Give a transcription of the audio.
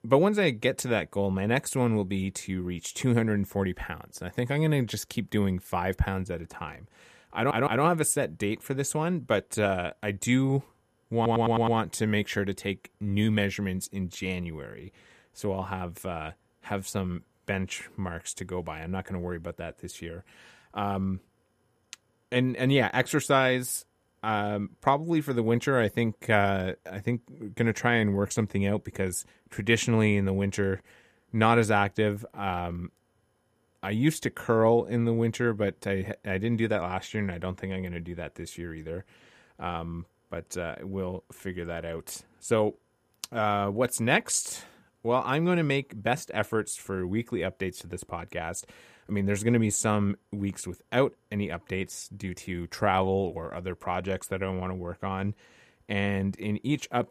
but once I get to that goal, my next one will be to reach two hundred and forty pounds. I think I'm gonna just keep doing five pounds at a time. I don't have a set date for this one, but uh, I do want to make sure to take new measurements in january so i'll have uh, have some benchmarks to go by i'm not going to worry about that this year um, and and yeah exercise um, probably for the winter i think uh, i think we're going to try and work something out because traditionally in the winter not as active um i used to curl in the winter but i i didn't do that last year and i don't think i'm going to do that this year either um but uh, we'll figure that out. So, uh, what's next? Well, I'm going to make best efforts for weekly updates to this podcast. I mean, there's going to be some weeks without any updates due to travel or other projects that I don't want to work on. And in each